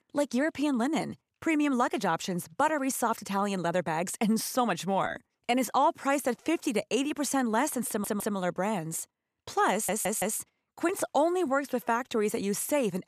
like European linen, premium luggage options, buttery soft Italian leather bags, and so much more. And is all priced at 50 to 80 percent less than similar brands. Plus, Quince only works with factories that use safe and